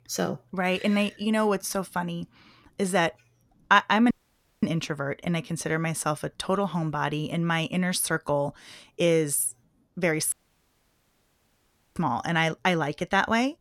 so right and i you know what's so funny is that I, I'm an introvert and I consider myself a total homebody and my inner circle is very small and I, I like it that way.